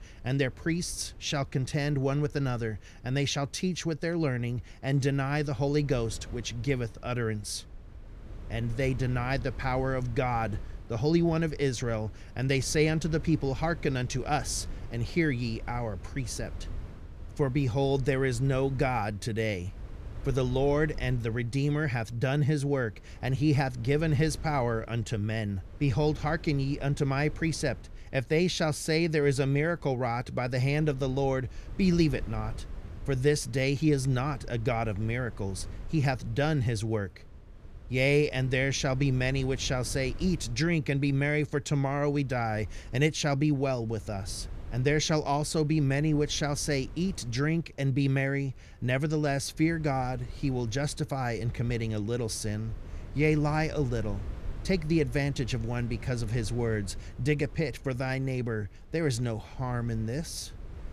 and their priests shall contend one with another, and they shall teach with their learning, and deny the Holy Ghost which giveth utterance. And they deny the power of God, the Holy One of Israel. And they say unto the people, Hearken unto us, and hear ye our precept. For behold, there is no God today. For the Lord and the Redeemer hath done his work, and he hath given his power unto men. Behold, hearken ye unto my precept. If they shall say there is a miracle wrought by the hand of the Lord, believe it not. For this day he is not a God of miracles; he hath done his work. Yea, and there shall be many which shall say, Eat, drink, and be merry, for tomorrow we die, and it shall be well with us. And there shall also be many which shall say, Eat, drink, and be merry. Nevertheless, fear God, he will justify in committing a little sin. Yea, lie a little. Take the advantage of one because of his words. Dig a pit for thy neighbor, there is no harm in this.